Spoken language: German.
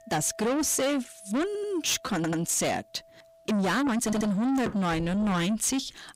«Das große Wunschkonzert». Im Jahr 1999